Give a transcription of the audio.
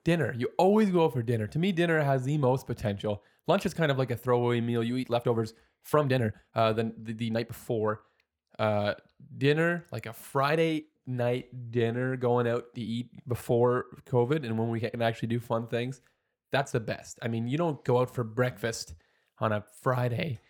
dinner you always go out for dinner to me dinner has the most potential lunch is kind of like a throwaway meal you eat leftovers from dinner uh the, the, the night before uh, dinner like a friday night dinner going out to eat before covid and when we can actually do fun things that's the best i mean you don't go out for breakfast on a friday